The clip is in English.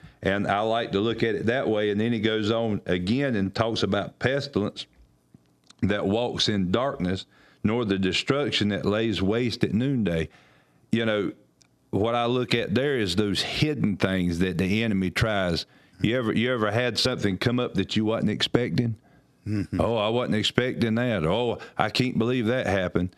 and i like to look at it that way and then he goes on again and talks about pestilence that walks in darkness nor the destruction that lays waste at noonday you know what i look at there is those hidden things that the enemy tries you ever you ever had something come up that you wasn't expecting mm-hmm. oh i wasn't expecting that oh i can't believe that happened